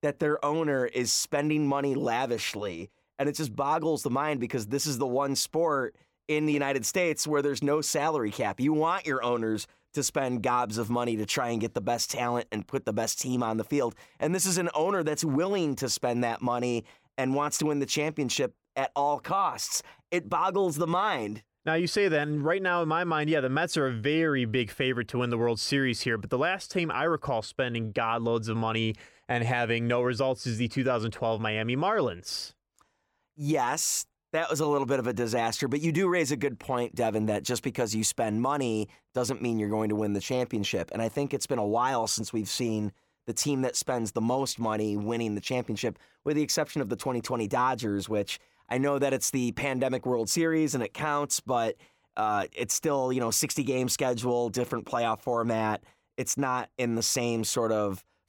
that their owner is spending money lavishly. And it just boggles the mind because this is the one sport in the United States where there's no salary cap. You want your owners to spend gobs of money to try and get the best talent and put the best team on the field. And this is an owner that's willing to spend that money and wants to win the championship at all costs. It boggles the mind now you say then right now in my mind yeah the mets are a very big favorite to win the world series here but the last team i recall spending godloads of money and having no results is the 2012 miami marlins yes that was a little bit of a disaster but you do raise a good point devin that just because you spend money doesn't mean you're going to win the championship and i think it's been a while since we've seen the team that spends the most money winning the championship with the exception of the 2020 dodgers which I know that it's the Pandemic World Series and it counts, but uh, it's still, you know, 60 game schedule, different playoff format. It's not in the same sort of